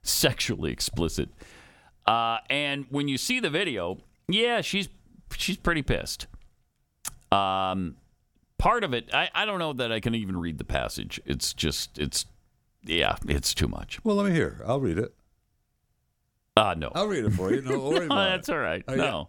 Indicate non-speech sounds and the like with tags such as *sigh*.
sexually explicit. Uh, and when you see the video, yeah, she's she's pretty pissed. Um. Part of it, I, I don't know that I can even read the passage. It's just, it's, yeah, it's too much. Well, let me hear. I'll read it. Ah, uh, no, I'll read it for you. No, worry *laughs* no about. that's all right. Are no, no.